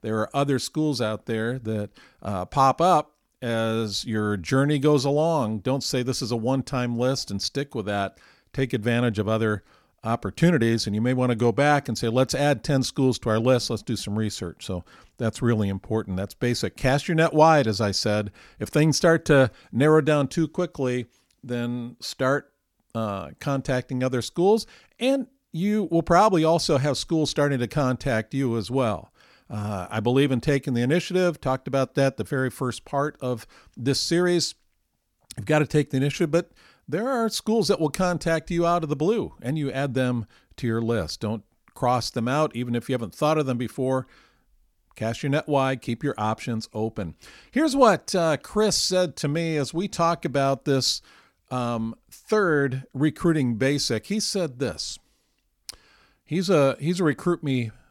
there are other schools out there that uh, pop up. As your journey goes along, don't say this is a one time list and stick with that. Take advantage of other opportunities, and you may want to go back and say, let's add 10 schools to our list, let's do some research. So that's really important. That's basic. Cast your net wide, as I said. If things start to narrow down too quickly, then start uh, contacting other schools, and you will probably also have schools starting to contact you as well. Uh, I believe in taking the initiative. Talked about that the very first part of this series. You've got to take the initiative, but there are schools that will contact you out of the blue, and you add them to your list. Don't cross them out, even if you haven't thought of them before. Cast your net wide. Keep your options open. Here's what uh, Chris said to me as we talk about this um, third recruiting basic. He said this. He's a he's a recruit me